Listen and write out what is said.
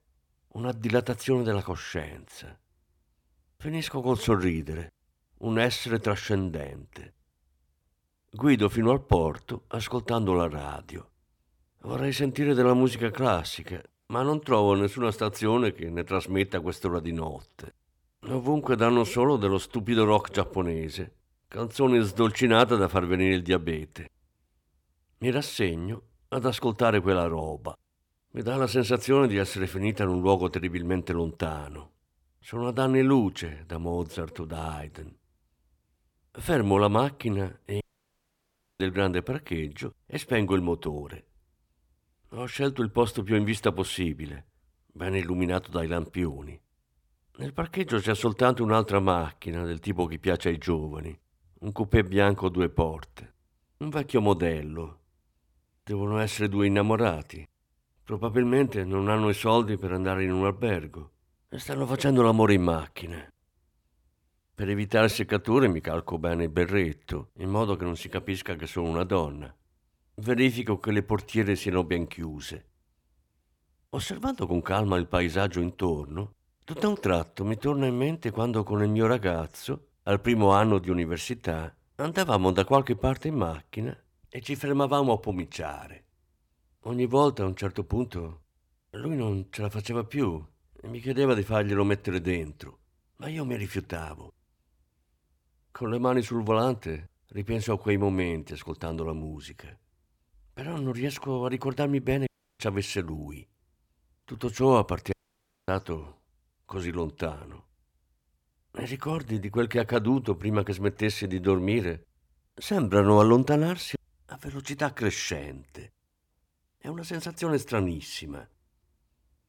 Una dilatazione della coscienza. Finisco col sorridere, un essere trascendente. Guido fino al porto ascoltando la radio. Vorrei sentire della musica classica, ma non trovo nessuna stazione che ne trasmetta a quest'ora di notte. Ovunque danno solo dello stupido rock giapponese, canzone sdolcinata da far venire il diabete. Mi rassegno ad ascoltare quella roba. Mi dà la sensazione di essere finita in un luogo terribilmente lontano. Sono a Danne Luce, da Mozart o da Haydn. Fermo la macchina del grande parcheggio e spengo il motore. Ho scelto il posto più in vista possibile, ben illuminato dai lampioni. Nel parcheggio c'è soltanto un'altra macchina del tipo che piace ai giovani, un coupé bianco a due porte, un vecchio modello. Devono essere due innamorati. Probabilmente non hanno i soldi per andare in un albergo e stanno facendo l'amore in macchina. Per evitare seccature mi calco bene il berretto, in modo che non si capisca che sono una donna. Verifico che le portiere siano ben chiuse. Osservando con calma il paesaggio intorno, tutt'a un tratto mi torna in mente quando con il mio ragazzo, al primo anno di università, andavamo da qualche parte in macchina e ci fermavamo a pomiciare. Ogni volta a un certo punto lui non ce la faceva più e mi chiedeva di farglielo mettere dentro, ma io mi rifiutavo. Con le mani sul volante ripenso a quei momenti ascoltando la musica, però non riesco a ricordarmi bene faccia avesse lui. Tutto ciò appartiene passato così lontano. I ricordi di quel che è accaduto prima che smettesse di dormire sembrano allontanarsi a velocità crescente. È una sensazione stranissima.